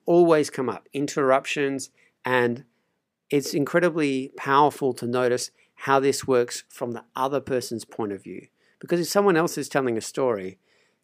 always come up interruptions and it's incredibly powerful to notice how this works from the other person's point of view because if someone else is telling a story